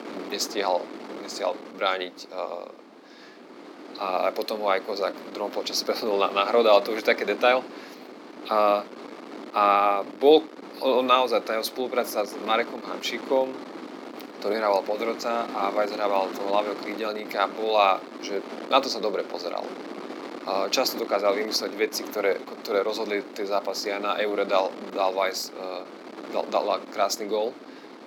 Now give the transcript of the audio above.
nestihal brániť. Uh, a potom ho aj Kozak v druhom poločiase presunul na, na hroda, ale to už je taký detail. Uh, a bol uh, naozaj tá jeho spolupráca s Marekom Hamšikom, ktorý hrával podroca a Weiss hrával toho ľavého krídelníka, bola, že na to sa dobre pozeralo. Uh, často dokázal vymyslieť veci, ktoré, ktoré rozhodli tie zápasy a na Eure, dal, dal Weiss. Uh, dala krásny gól.